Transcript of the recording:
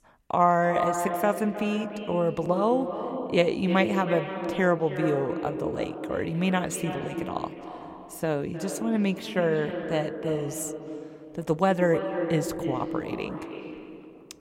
are at 6000 feet or below it, you might have a terrible view of the lake or you may not see the lake at all so you just want to make sure that those that the weather is cooperating